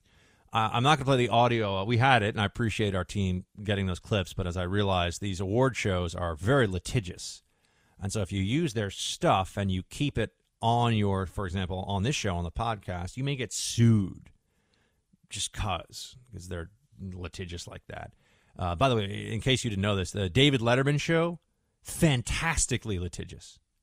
I'm not going to play the audio. We had it, and I appreciate our team getting those clips. But as I realize, these award shows are very litigious, and so if you use their stuff and you keep it on your, for example, on this show on the podcast, you may get sued just because because they're litigious like that. Uh, by the way, in case you didn't know this, the David Letterman show, fantastically litigious,